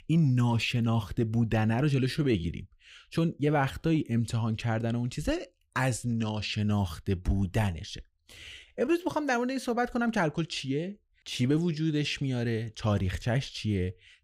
ناشناخته بودنه رو جلوشو بگیریم چون یه وقتایی امتحان کردن اون چیزه از ناشناخته بودنشه امروز میخوام در مورد این صحبت کنم که الکل چیه چی به وجودش میاره تاریخچش چیه